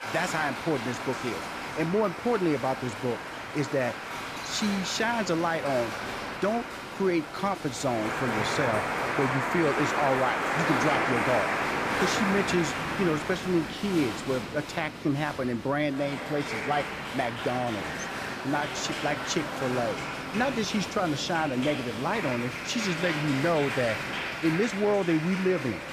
That's how important this book is. And more importantly about this book is that she shines a light on don't Create comfort zones for yourself where you feel is all right. You can drop your guard because she mentions, you know, especially in kids where attacks can happen in brand name places like McDonald's, not ch- like Chick-fil-A. Not that she's trying to shine a negative light on it. She's just letting you know that in this world that we live in.